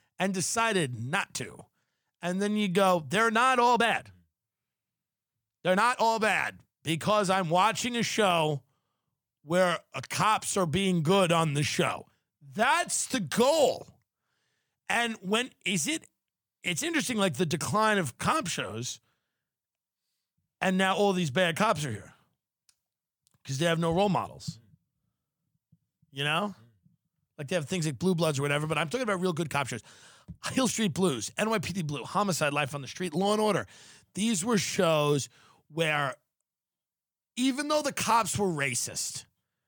and decided not to, and then you go, they're not all bad. They're not all bad because I'm watching a show where a cops are being good on the show. That's the goal. And when is it? It's interesting, like the decline of cop shows. And now all these bad cops are here because they have no role models. You know? Like they have things like Blue Bloods or whatever, but I'm talking about real good cop shows Hill Street Blues, NYPD Blue, Homicide, Life on the Street, Law and Order. These were shows where even though the cops were racist